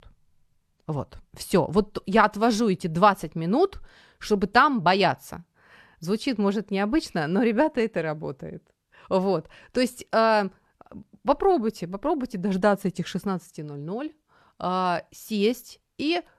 Вот, все. Вот я отвожу эти 20 минут, чтобы там бояться. Звучит, может, необычно, но, ребята, это работает. Вот. То есть э, попробуйте попробуйте дождаться этих 16.00 э, сесть и.